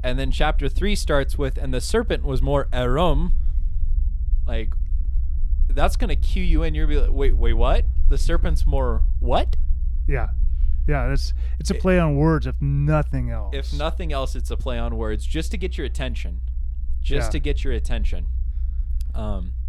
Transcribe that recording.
and then chapter three starts with, and the serpent was more erum, like that's going to cue you in. You'll be like, wait, wait, what? The serpent's more what? Yeah yeah it's, it's a play on words if nothing else if nothing else it's a play on words just to get your attention just yeah. to get your attention um,